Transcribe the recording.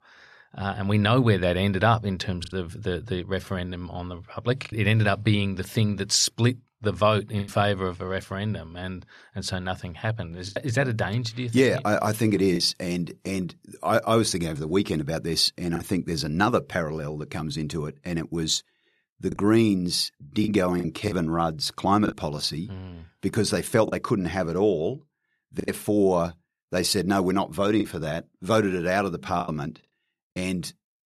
Uh, and we know where that ended up in terms of the, the, the referendum on the Republic. It, it ended up being the thing that split the vote in favour of a referendum. And and so nothing happened. Is that, is that a danger, do you think? Yeah, I, I think it is. And, and I, I was thinking over the weekend about this. And I think there's another parallel that comes into it. And it was the Greens dingoing Kevin Rudd's climate policy mm. because they felt they couldn't have it all. Therefore, they said, no, we're not voting for that, voted it out of the Parliament. And